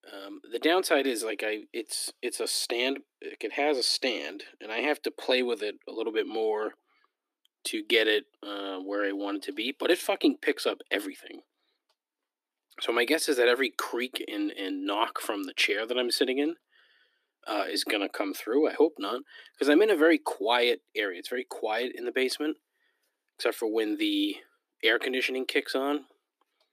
the downside is like i it's it's a stand like it has a stand and i have to play with it a little bit more to get it uh, where I want it to be, but it fucking picks up everything. So, my guess is that every creak and, and knock from the chair that I'm sitting in uh, is going to come through. I hope not. Because I'm in a very quiet area. It's very quiet in the basement, except for when the air conditioning kicks on.